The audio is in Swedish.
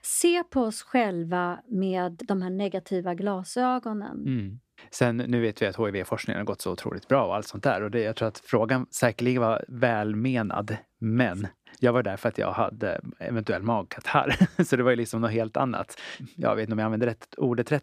se på oss själva med de här negativa glasögonen. Mm. Sen nu vet vi att HIV-forskningen har gått så otroligt bra och allt sånt där. Och det, jag tror att frågan säkerligen var välmenad. Men jag var där för att jag hade eventuell magkatarr. Så det var ju liksom något helt annat. Jag vet inte om jag använder rätt, ordet